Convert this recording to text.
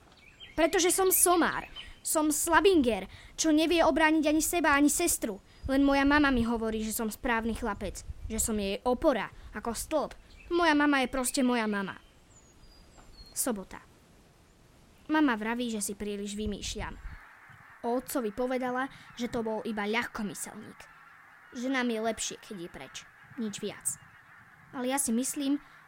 Pretože som somár. Som slabinger, čo nevie obrániť ani seba, ani sestru. Len moja mama mi hovorí, že som správny chlapec. Že som jej opora, ako stlop. Moja mama je proste moja mama. Sobota. Mama vraví, že si príliš vymýšľam o povedala, že to bol iba ľahkomyselník. Že nám je lepšie, keď je preč. Nič viac. Ale ja si myslím,